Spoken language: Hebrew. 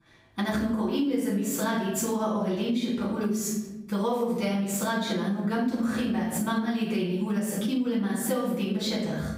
אנחנו קוראים לזה משרד ייצור האוהלים של פאולוס, ורוב עובדי המשרד שלנו גם תומכים בעצמם על ידי ניהול עסקים ולמעשה עובדים בשטח.